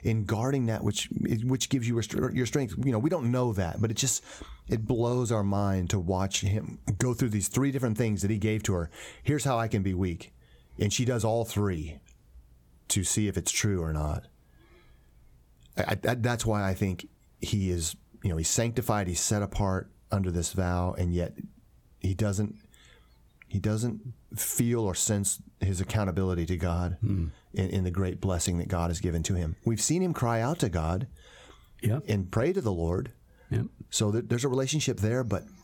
in guarding that which which gives you rest- your strength you know we don't know that but it just it blows our mind to watch him go through these three different things that he gave to her here's how I can be weak and she does all three to see if it's true or not I, I, that's why i think he is you know he's sanctified he's set apart under this vow and yet he doesn't he doesn't feel or sense his accountability to god hmm. In, in the great blessing that God has given to him. we've seen him cry out to God yep. and pray to the Lord yep. so there's a relationship there, but